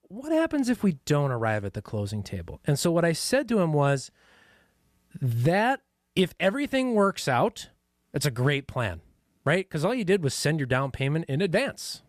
what happens if we don't arrive at the closing table. And so what I said to him was that if everything works out, it's a great plan, right? Because all you did was send your down payment in advance.